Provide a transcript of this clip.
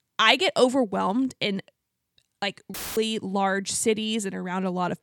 I get overwhelmed in like really large cities and around a lot of